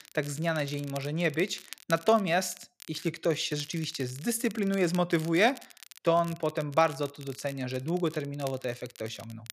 tak z dnia na dzień może nie być. Natomiast jeśli ktoś się rzeczywiście zdyscyplinuje, zmotywuje, to on potem bardzo to docenia, że długoterminowo te efekty osiągną.